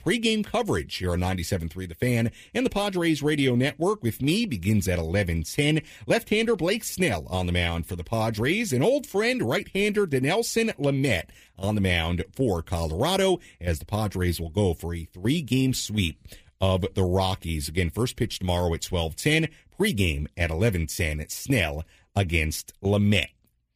coverage here on 97.3 The Fan. And the Padres radio network with me begins at 11.10. Left-hander Blake Snell on the mound for the Padres. And old friend right-hander Denelson Lamette on the mound for Colorado as the Padres will go for a three-game sweep. Of the Rockies. Again, first pitch tomorrow at twelve 10. Pregame at eleven ten. 10. Snell against Lamech.